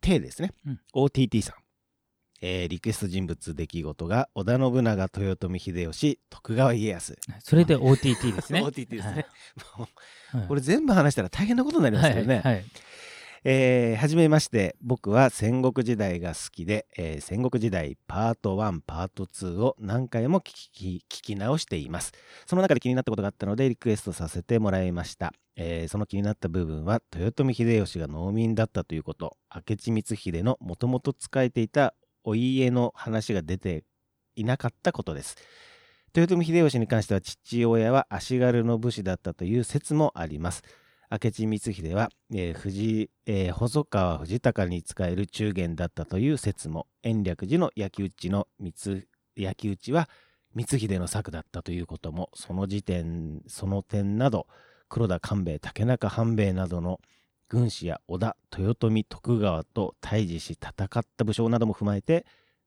T ですね、うん、O T T さん、えー、リクエスト人物出来事が織田信長豊臣秀吉徳川家康、それで O T T ですね、O T ですね、はい 。これ全部話したら大変なことになりますよね。はいはいは、え、じ、ー、めまして僕は戦国時代が好きで、えー、戦国時代パート1パート2を何回も聞き,聞き直していますその中で気になったことがあったのでリクエストさせてもらいました、えー、その気になった部分は豊臣秀吉が農民だったということ明智光秀のもともと使えていたお家の話が出ていなかったことです豊臣秀吉に関しては父親は足軽の武士だったという説もあります明智光秀は、えーえー、細川藤高に仕える中元だったという説も延暦寺の,焼き,ちの焼き打ちは光秀の策だったということもその時点その点など黒田官兵衛竹中半兵衛などの軍師や織田豊臣徳川と対峙し戦った武将なども踏まえて